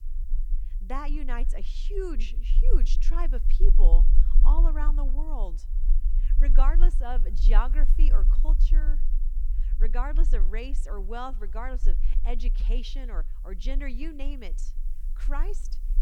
That unites a huge, huge tribe of people all around the world, regardless of geography or culture. Regardless of race or wealth, regardless of education or, or gender, you name it, Christ